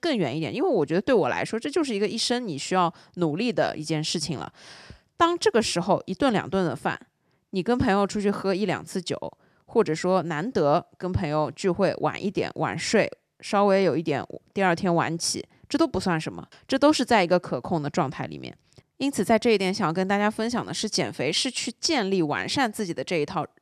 更远一点，因为我觉得对我来说，这就是一个一生你需要努力的一件事情了。当这个时候一顿两顿的饭，你跟朋友出去喝一两次酒。或者说难得跟朋友聚会晚一点晚睡，稍微有一点第二天晚起，这都不算什么，这都是在一个可控的状态里面。因此，在这一点想要跟大家分享的是，减肥是去建立完善自己的这一套